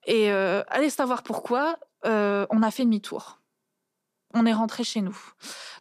Et euh, allez savoir pourquoi, euh, on a fait demi-tour. On est rentré chez nous.